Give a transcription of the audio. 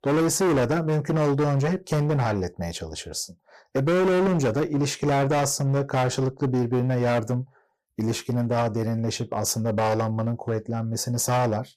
Dolayısıyla da mümkün olduğunca hep kendin halletmeye çalışırsın. E böyle olunca da ilişkilerde aslında karşılıklı birbirine yardım, ilişkinin daha derinleşip aslında bağlanmanın kuvvetlenmesini sağlar.